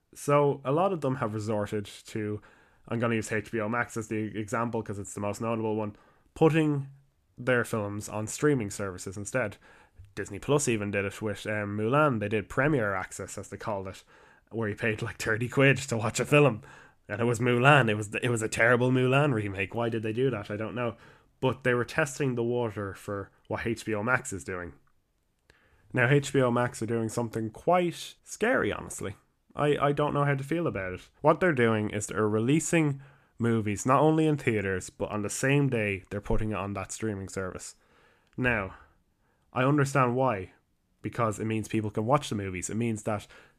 So a lot of them have resorted to. I'm going to use HBO Max as the example because it's the most notable one. Putting their films on streaming services instead. Disney Plus even did it with um, Mulan. They did Premier Access as they called it, where you paid like 30 quid to watch a film and it was mulan it was it was a terrible mulan remake why did they do that i don't know but they were testing the water for what hbo max is doing now hbo max are doing something quite scary honestly i, I don't know how to feel about it what they're doing is they're releasing movies not only in theaters but on the same day they're putting it on that streaming service now i understand why because it means people can watch the movies it means that